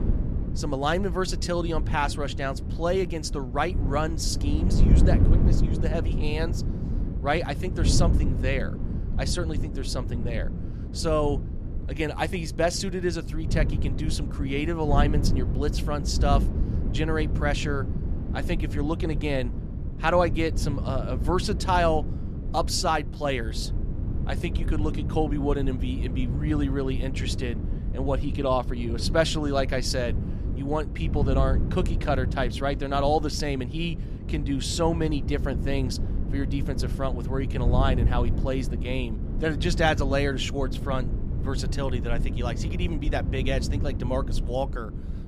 some alignment versatility on pass rush downs? Play against the right run schemes. Use that quickness. Use the heavy hands. Right. I think there's something there. I certainly think there's something there. So. Again, I think he's best suited as a three tech. He can do some creative alignments in your blitz front stuff, generate pressure. I think if you're looking again, how do I get some uh, versatile upside players? I think you could look at Colby Wooden and and be really really interested in what he could offer you. Especially like I said, you want people that aren't cookie cutter types, right? They're not all the same, and he can do so many different things for your defensive front with where he can align and how he plays the game that just adds a layer to Schwartz front. Versatility that I think he likes. He could even be that big edge. Think like Demarcus Walker,